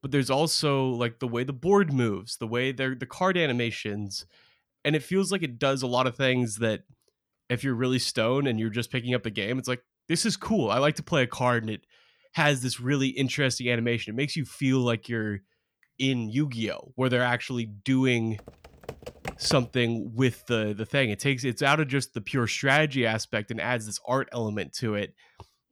But there's also like the way the board moves, the way they're the card animations, and it feels like it does a lot of things that if you're really stone and you're just picking up the game, it's like this is cool. I like to play a card, and it has this really interesting animation. It makes you feel like you're in Yu Gi Oh, where they're actually doing. Something with the the thing it takes it's out of just the pure strategy aspect and adds this art element to it,